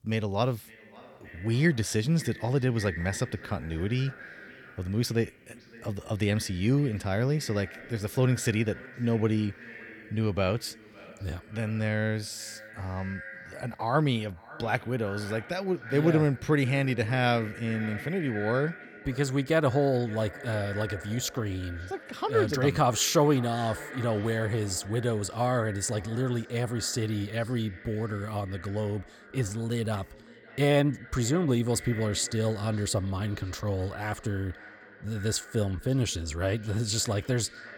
made a lot of weird decisions that all it did was like mess up the continuity of the movie. So they of, of the MCU entirely. So like there's a floating city that nobody knew about. Yeah. Then there's um, an army of Black Widows. Like that would they yeah. would have been pretty handy to have in Infinity War. Because we get a whole like uh, like a view screen. It's like hundreds uh, of them. showing off, you know, where his widows are. And it's like literally every city, every border on the globe is lit up. And presumably, those people are still under some mind control after th- this film finishes, right? It's just like there's